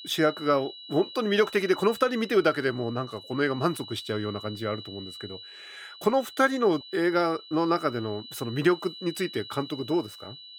主役が本当に魅力的でこの2人見てるだけでもうなんかこの映画満足しちゃうような感じがあると思うんですけどこの2人の映画の中でのその魅力について監督どうですか